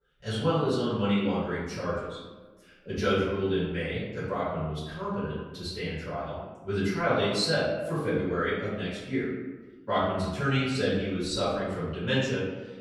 as well as on money laundering charges. A judge ruled in May that Brockman was competent to stand trial, with a trial date set for February of next year. Brockman's attorney said he was suffering from dementia,